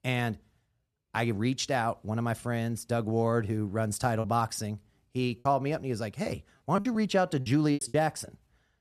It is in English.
And I reached out. One of my friends, Doug Ward, who runs Title Boxing, he called me up and he was like, Hey, why don't you reach out to Julius Jackson?